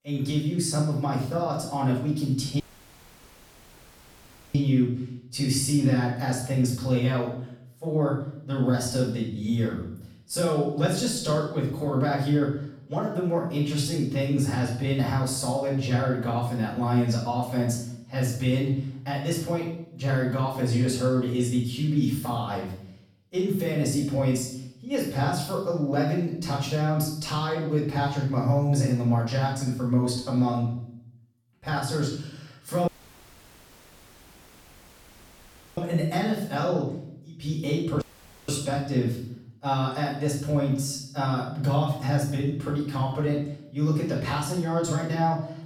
and give you some of my thoughts on if we continue to see that as things play out for the rest of the year. So, let's just start with quarterback here. One of the more interesting things has been how solid Jared Goff in that Lions offense has been. At this point, Jared Goff as you just heard is the QB5 in fantasy points he has passed for 11 touchdowns tied with patrick mahomes and lamar jackson for most among passers from an nfl epa perspective uh, at this point uh, goff has been pretty competent you look at the passing yards right now